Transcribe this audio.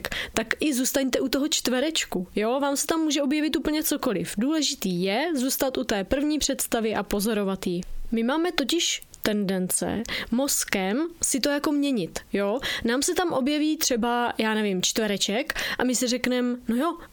tak i zůstaňte u toho čtverečku. Jo? Vám se tam může objevit úplně cokoliv. Důležitý je zůstat u té první představy a pozorovat jí. My máme totiž tendence mozkem si to jako měnit, jo? Nám se tam objeví třeba, já nevím, čtvereček a my si řekneme, no jo,